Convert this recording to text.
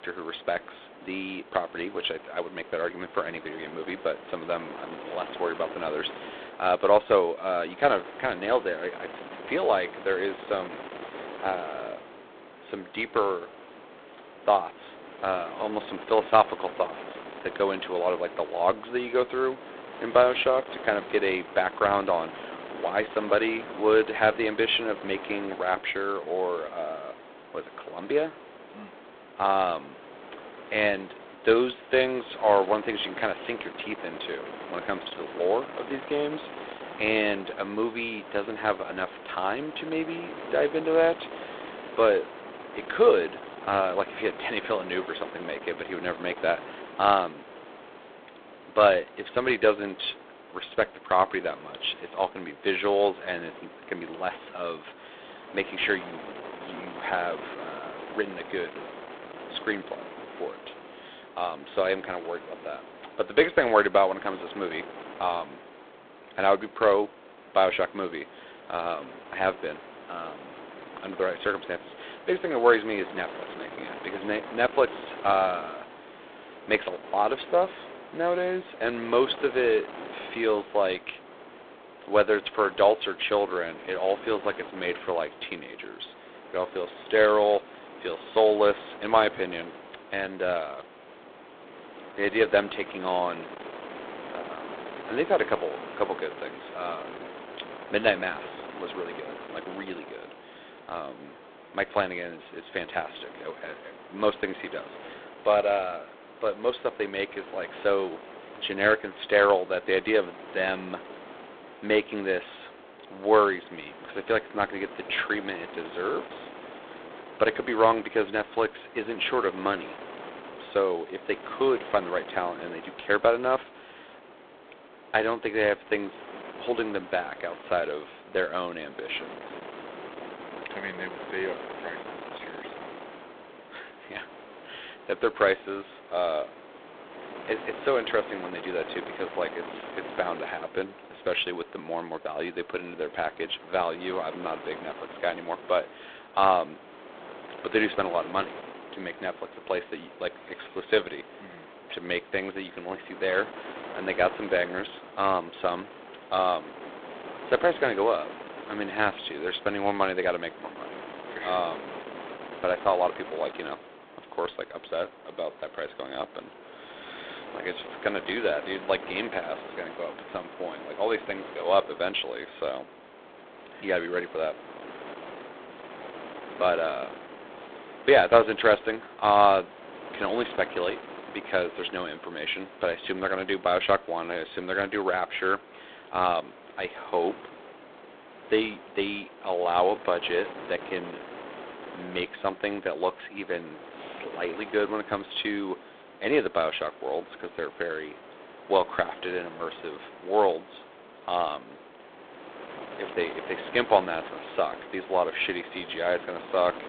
who respects the property, which I, I would make that argument for any video game movie. But some of them I'm less worried about than others. Uh, but also, uh, you kind of kind of nailed it. I, I feel like there is some uh, some deeper thoughts, uh, almost some philosophical thoughts that go into a lot of like the logs that you go through in Bioshock to kind of get a background on why somebody would have the ambition of making Rapture or uh, was it Columbia? Mm. Um, and those things are one of the things you can kind of sink your teeth into when it comes to the lore of these games. And a movie doesn't have enough time to maybe dive into that, but it could, uh, like if you had Danny Villeneuve or something make it, but he would never make that. Um, but if somebody doesn't respect the property that much it's all going to be visuals and it's going to be less of making sure you, you have uh, written a good screenplay for it um, so i am kind of worried about that but the biggest thing i'm worried about when it comes to this movie um, and i would be pro bioshock movie um, i have been um, under the right circumstances the biggest thing that worries me is netflix making it because netflix uh, makes a lot of stuff Nowadays, and most of it feels like whether it's for adults or children, it all feels like it's made for like teenagers. It all feels sterile, feels soulless, in my opinion. And, uh, the idea of them taking on, um, and they've had a couple, couple good things. Uh, Midnight Mass was really good, like really good. Um, Mike Flanagan is is fantastic at most things he does, but, uh, but most stuff they make is like so generic and sterile that the idea of them making this worries me because I feel like it's not going to get the treatment it deserves. But I could be wrong because Netflix isn't short of money, so if they could find the right talent and they do care about enough, I don't think they have things holding them back outside of their own ambitions. I mean, they they up their prices this year, so yeah that their prices uh it, it's so interesting when they do that too because like it's it's bound to happen especially with the more and more value they put into their package value i'm not a big netflix guy anymore but um but they do spend a lot of money to make netflix a place that you, like exclusivity mm-hmm. to make things that you can only see there and they got some bangers um some um so that price is going to go up i mean it has to they're spending more money they got to make more money For sure. um but i saw a lot of people like you know of course like upset about that price going up and like it's just gonna do that dude like game pass is gonna go up at some point like all these things go up eventually so you gotta be ready for that but uh but yeah that was interesting uh can only speculate because there's no information but i assume they're gonna do bioshock one i assume they're gonna do rapture um i hope they they allow a budget that can make something that looks even slightly good when it comes to any of the Bioshock worlds, because they're very well-crafted and immersive worlds. Um if they if they skimp on that it's gonna suck. If there's a lot of shitty CGI, it's gonna suck.